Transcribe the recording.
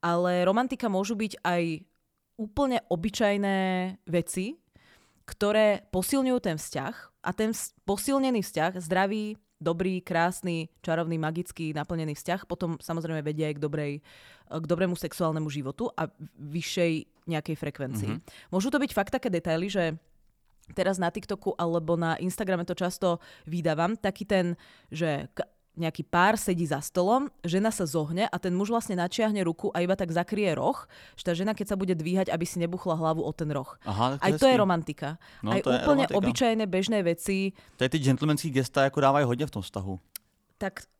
ale romantika môžu byť aj úplne obyčajné veci, ktoré posilňujú ten vzťah a ten posilnený vzťah, zdravý, dobrý, krásny, čarovný, magický, naplnený vzťah, potom samozrejme vedie aj k dobrej, k dobrému sexuálnemu životu a vyššej nejakej frekvencii. Mm -hmm. Môžu to byť fakt také detaily, že teraz na TikToku alebo na Instagrame to často vydávam, taký ten, že nejaký pár sedí za stolom, žena sa zohne a ten muž vlastne načiahne ruku a iba tak zakrie roh, že tá žena keď sa bude dvíhať, aby si nebuchla hlavu o ten roh. Aha, to aj je to je romantika. No, to aj je úplne romantika. obyčajné, bežné veci. To je tí gestá gesta ako dávajú hodne v tom vztahu. Tak